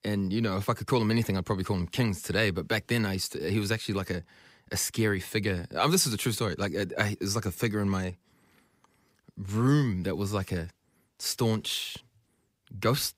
And you know, if I could call him anything, I'd probably call him kings today. But back then, I used to, he was actually like a a scary figure. I'm, this is a true story. Like, I, I, it was like a figure in my room that was like a staunch